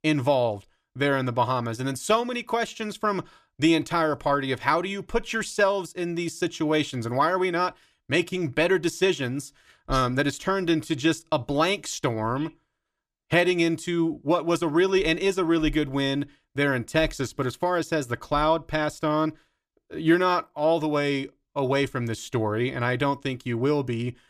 involved there in the Bahamas, and then so many questions from the entire party of how do you put yourselves in these situations and why are we not. Making better decisions um, that has turned into just a blank storm, heading into what was a really and is a really good win there in Texas. But as far as has the cloud passed on, you're not all the way away from this story, and I don't think you will be